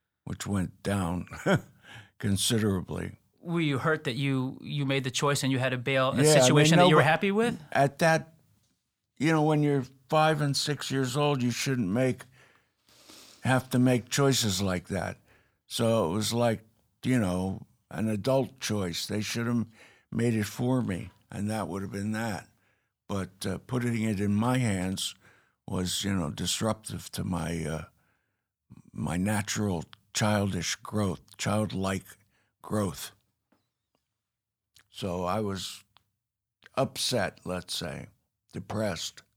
which went down considerably were you hurt that you you made the choice and you had a bail yeah, a situation I mean, no, that you were happy with at that you know when you're five and six years old you shouldn't make have to make choices like that so it was like you know an adult choice they should have made it for me and that would have been that but uh, putting it in my hands was you know disruptive to my uh, my natural childish growth childlike growth so i was upset let's say depressed